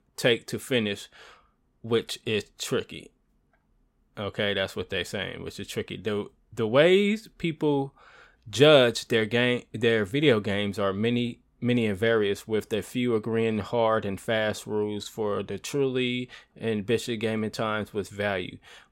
take to finish, which is tricky. Okay, that's what they're saying, which is tricky. the The ways people judge their game, their video games, are many, many and various. With the few agreeing hard and fast rules for the truly ambitious gaming times with value,